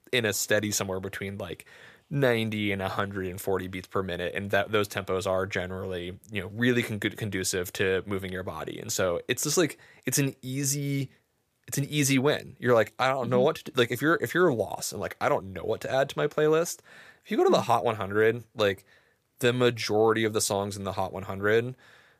in a steady somewhere between like, 90 and 140 beats per minute and that those tempos are generally you know really con- conducive to moving your body and so it's just like it's an easy it's an easy win you're like i don't know mm-hmm. what to do like if you're if you're a loss and like i don't know what to add to my playlist if you go to the hot 100 like the majority of the songs in the hot 100